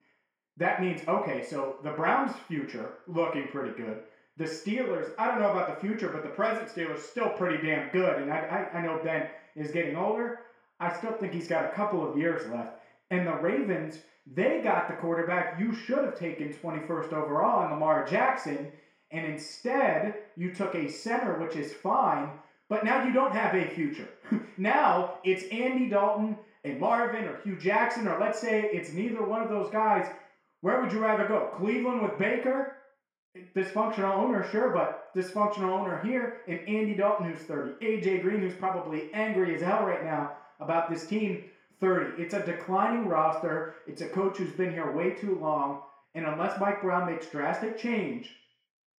that means, okay, so the Browns' future looking pretty good. The Steelers, I don't know about the future, but the present Steelers still pretty damn good. And I, I, I know Ben is getting older. I still think he's got a couple of years left. And the Ravens, they got the quarterback you should have taken 21st overall in Lamar Jackson. And instead, you took a center, which is fine. But now you don't have a future. now it's Andy Dalton and Marvin or Hugh Jackson, or let's say it's neither one of those guys. Where would you rather go? Cleveland with Baker, dysfunctional owner, sure, but dysfunctional owner here. And Andy Dalton, who's 30. A.J. Green, who's probably angry as hell right now about this team, 30. It's a declining roster. It's a coach who's been here way too long. And unless Mike Brown makes drastic change,